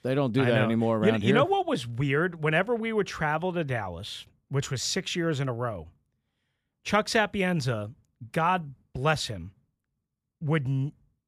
They don't do I that know. anymore around you know, here. You know what was weird? Whenever we would travel to Dallas, which was six years in a row, Chuck Sapienza, God bless him, would—